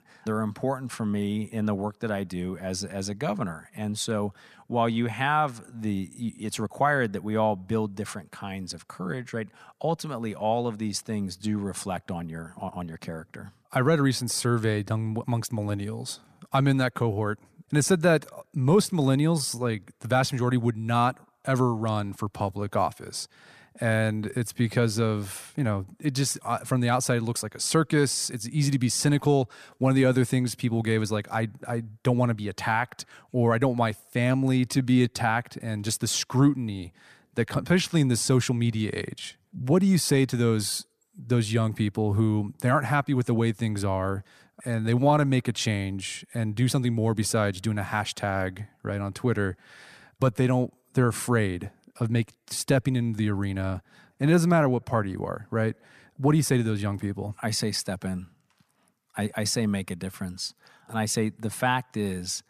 They're important for me in the work that I do as as a governor. And so, while you have the—it's required that we all build different kinds of courage. Right. Ultimately, all of these things do reflect on your on your character. I read a recent survey done amongst millennials. I'm in that cohort, and it said that most millennials, like the vast majority, would not ever run for public office and it's because of you know it just uh, from the outside it looks like a circus it's easy to be cynical one of the other things people gave was like i, I don't want to be attacked or i don't want my family to be attacked and just the scrutiny that especially in the social media age what do you say to those those young people who they aren't happy with the way things are and they want to make a change and do something more besides doing a hashtag right on twitter but they don't they're afraid of make stepping into the arena and it doesn't matter what party you are right what do you say to those young people i say step in i, I say make a difference and i say the fact is